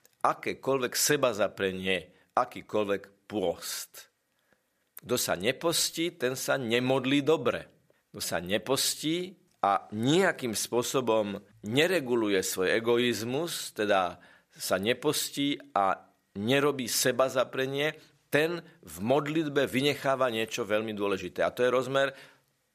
akékoľvek seba zaprenie akýkoľvek pôst. Kto sa nepostí, ten sa nemodlí dobre. Kto sa nepostí a nejakým spôsobom nereguluje svoj egoizmus, teda sa nepostí a nerobí seba zaprenie, ten v modlitbe vynecháva niečo veľmi dôležité. A to je rozmer